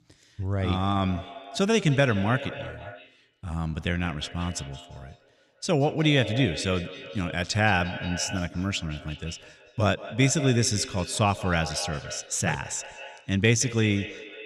right? um So they can better market you, um, but they're not responsible for it. So what? What do you have to do? So you know, at Tab, I mean, this is not a commercial or anything like this. But basically, this is called software as a service (SaaS), right. and basically,